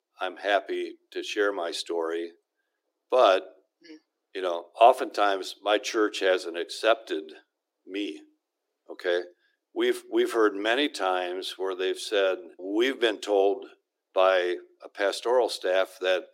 I'm happy to share my story. But, yeah. you know, oftentimes my church hasn't accepted me. Okay. We've, we've heard many times where they've said, we've been told by a pastoral staff that